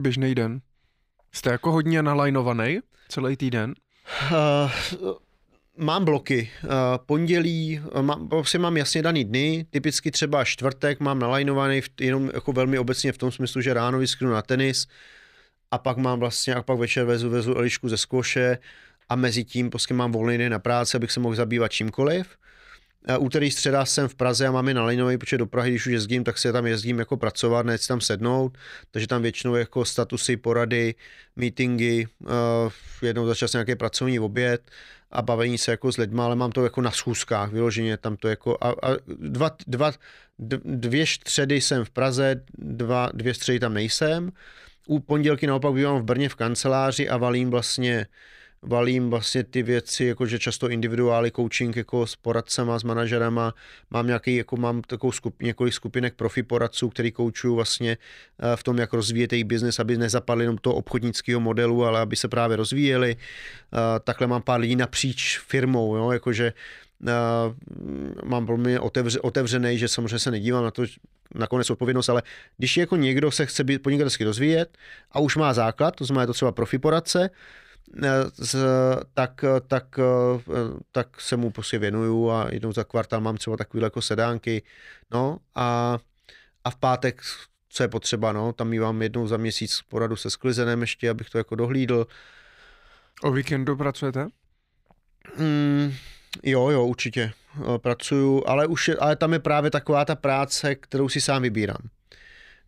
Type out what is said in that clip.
běžný den? Jste jako hodně nalajnovaný Celý týden? Uh, mám bloky. pondělí, mám, prostě mám, jasně daný dny, typicky třeba čtvrtek mám nalajnovaný jenom jako velmi obecně v tom smyslu, že ráno vysknu na tenis a pak mám vlastně, a pak večer vezu, vezu Elišku ze skoše a mezi tím prostě mám voliny na práci, abych se mohl zabývat čímkoliv. úterý středa jsem v Praze a mám je nalajnovaný, protože do Prahy, když už jezdím, tak se tam jezdím jako pracovat, nejde tam sednout, takže tam většinou jako statusy, porady, meetingy, jednou za čas nějaký pracovní oběd a bavení se jako s lidmi, ale mám to jako na schůzkách vyloženě, tam to jako a, a dva, dva, dvě středy jsem v Praze, dva, dvě středy tam nejsem, u pondělky naopak bývám v Brně v kanceláři a valím vlastně valím vlastně ty věci, jako že často individuální coaching jako s poradcama, s manažerama, mám nějaký, jako mám skup, několik skupinek profi poradců, který koučují vlastně v tom, jak rozvíjet jejich biznes, aby nezapadli jenom toho obchodnického modelu, ale aby se právě rozvíjeli. Takhle mám pár lidí napříč firmou, jo, jakože mám velmi otevř, otevřený, že samozřejmě se nedívám na to, na konec odpovědnost, ale když je, jako někdo se chce být podnikatelsky rozvíjet a už má základ, to znamená je to třeba profiporadce, ne, z, tak, tak, tak, se mu prostě věnuju a jednou za kvartál mám třeba takovýhle jako sedánky. No, a, a, v pátek, co je potřeba, no, tam vám jednou za měsíc poradu se sklizenem ještě, abych to jako dohlídl. O víkendu pracujete? Mm, jo, jo, určitě pracuju, ale, už, je, ale tam je právě taková ta práce, kterou si sám vybírám.